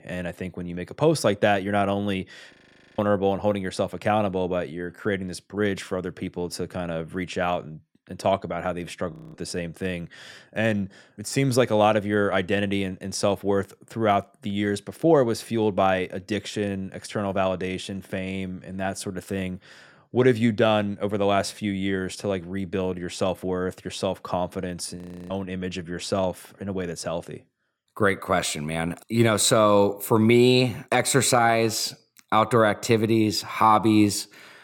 And I think when you make a post like that, you're not only vulnerable and holding yourself accountable, but you're creating this bridge for other people to kind of reach out and and talk about how they've struggled with the same thing. And it seems like a lot of your identity and, and self worth throughout the years before was fueled by addiction, external validation, fame, and that sort of thing. What have you done over the last few years to like rebuild your self worth, your self confidence, and own image of yourself in a way that's healthy? Great question, man. You know, so for me, exercise, outdoor activities, hobbies,